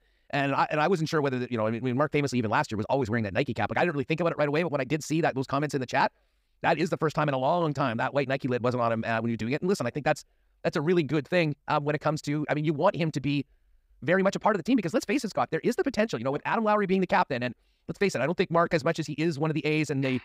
and i, and I wasn't sure whether the, you know i mean mark famously even last year was always wearing that nike cap like i didn't really think about it right away but when i did see that those comments in the chat that is the first time in a long time that white Nike lid wasn't on him uh, when you're doing it. And listen, I think that's that's a really good thing uh, when it comes to. I mean, you want him to be very much a part of the team because let's face it, Scott, there is the potential. You know, with Adam Lowry being the captain, and let's face it, I don't think Mark as much as he is one of the A's. And they